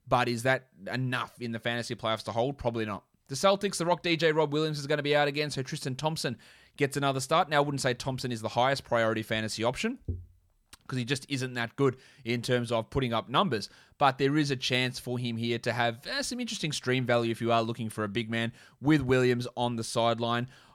But is that enough in the fantasy playoffs to hold? Probably not. The Celtics, the Rock DJ Rob Williams is going to be out again, so Tristan Thompson gets another start. Now, I wouldn't say Thompson is the highest priority fantasy option. Because he just isn't that good in terms of putting up numbers. But there is a chance for him here to have uh, some interesting stream value if you are looking for a big man with Williams on the sideline.